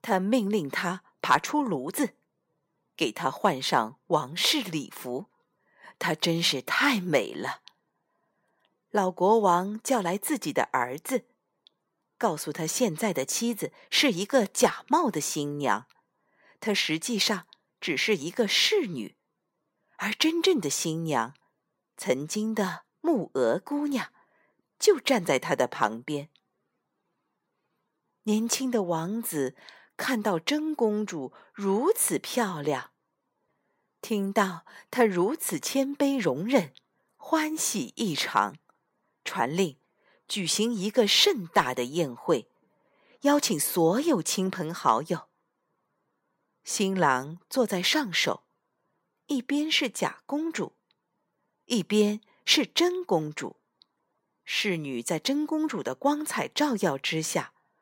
他命令他爬出炉子，给他换上王室礼服。他真是太美了。老国王叫来自己的儿子，告诉他现在的妻子是一个假冒的新娘，她实际上只是一个侍女，而真正的新娘。曾经的木鹅姑娘就站在他的旁边。年轻的王子看到真公主如此漂亮，听到她如此谦卑容忍，欢喜异常，传令举行一个盛大的宴会，邀请所有亲朋好友。新郎坐在上首，一边是假公主。一边是真公主，侍女在真公主的光彩照耀之下